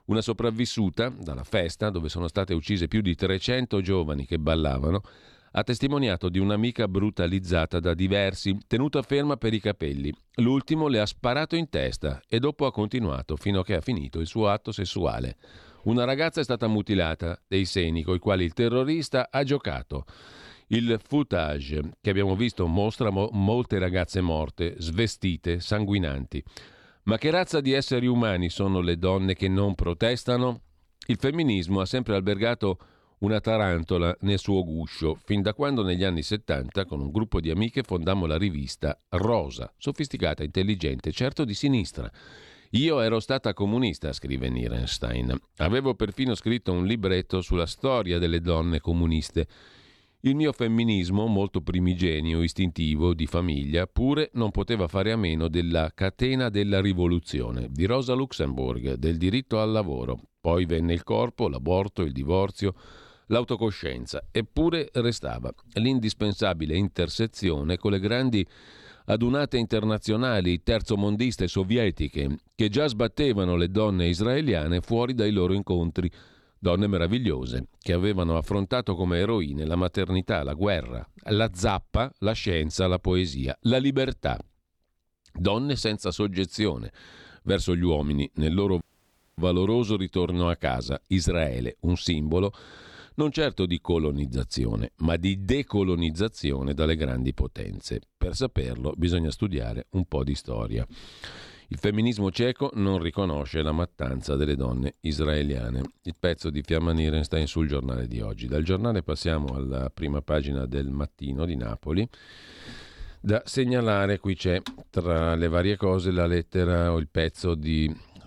Una sopravvissuta dalla festa, dove sono state uccise più di 300 giovani che ballavano. Ha testimoniato di un'amica brutalizzata da diversi, tenuta ferma per i capelli. L'ultimo le ha sparato in testa e dopo ha continuato fino a che ha finito il suo atto sessuale. Una ragazza è stata mutilata dei seni con i quali il terrorista ha giocato. Il footage che abbiamo visto mostra mo- molte ragazze morte, svestite, sanguinanti. Ma che razza di esseri umani sono le donne che non protestano? Il femminismo ha sempre albergato. Una tarantola nel suo guscio, fin da quando negli anni 70, con un gruppo di amiche, fondammo la rivista Rosa, sofisticata, intelligente, certo di sinistra. Io ero stata comunista, scrive Nierenstein. Avevo perfino scritto un libretto sulla storia delle donne comuniste. Il mio femminismo, molto primigenio, istintivo, di famiglia, pure non poteva fare a meno della catena della rivoluzione di Rosa Luxemburg del diritto al lavoro. Poi venne il corpo, l'aborto, il divorzio l'autocoscienza, eppure restava l'indispensabile intersezione con le grandi adunate internazionali, terzomondiste, sovietiche, che già sbattevano le donne israeliane fuori dai loro incontri, donne meravigliose, che avevano affrontato come eroine la maternità, la guerra, la zappa, la scienza, la poesia, la libertà, donne senza soggezione verso gli uomini nel loro valoroso ritorno a casa, Israele, un simbolo, non certo di colonizzazione, ma di decolonizzazione dalle grandi potenze. Per saperlo bisogna studiare un po' di storia. Il femminismo cieco non riconosce la mattanza delle donne israeliane. Il pezzo di Fiamma Nierenstein sul giornale di oggi. Dal giornale passiamo alla prima pagina del mattino di Napoli. Da segnalare: qui c'è tra le varie cose la lettera o il pezzo di.